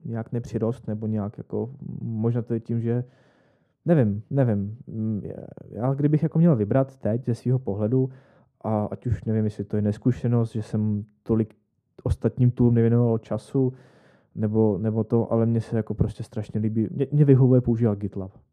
nějak nepřirost, nebo nějak jako, možná to je tím, že nevím, nevím. Já kdybych jako měl vybrat teď ze svého pohledu, a ať už nevím, jestli to je neskušenost, že jsem tolik ostatním toolům nevěnoval času, nebo, nebo, to, ale mně se jako prostě strašně líbí. Mě, mě vyhovuje používat GitLab.